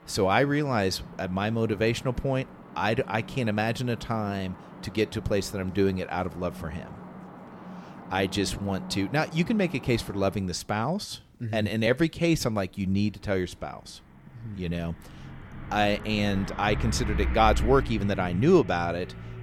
So, I realize at my motivational point, I'd, I can't imagine a time to get to a place that I'm doing it out of love for him. I just want to. Now, you can make a case for loving the spouse. Mm-hmm. And in every case I'm like, you need to tell your spouse. Mm-hmm. You know? I and I considered it God's work even that I knew about it